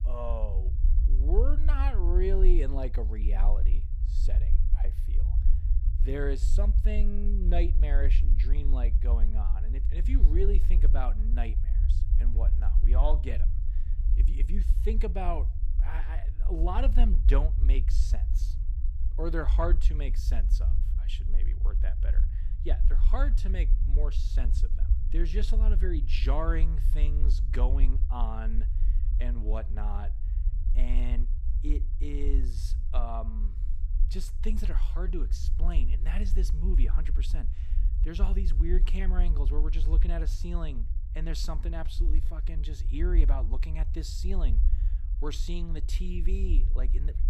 oh we're not really in like a reality setting i feel there is something nightmarish and dreamlike going on and if, and if you really think about nightmares and whatnot we all get them if you, if you think about I, I, a lot of them don't make sense or they're hard to make sense of i should maybe word that better yeah, they're hard to make more sense of them. There's just a lot of very jarring things going on and whatnot. And it is um, just things that are hard to explain. And that is this movie, 100%. There's all these weird camera angles where we're just looking at a ceiling, and there's something absolutely fucking just eerie about looking at this ceiling. We're seeing the TV like in the